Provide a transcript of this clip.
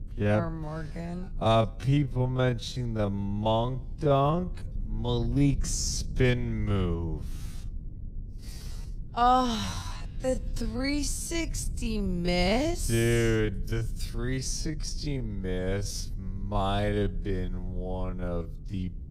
yep. Or Morgan. Morgan. Uh, people mentioning the monk dunk, Malik's spin move. Oh, the 360 miss. Dude, the 360 miss might have been one of the